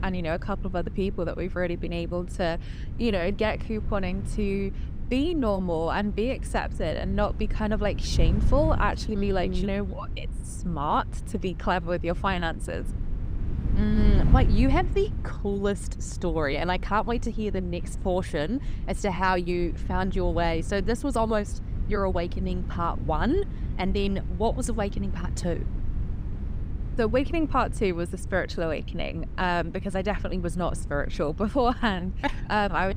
and you know a couple of other people that we've already been able to you know get couponing to be normal and be accepted and not be kind of like shameful actually be like mm-hmm. you know what it's smart to be clever with your finances mm, like you have the coolest story and i can't wait to hear the next portion as to how you found your way so this was almost your awakening part one. And then what was awakening part two? The awakening part two was the spiritual awakening. Um, because I definitely was not spiritual beforehand. um I was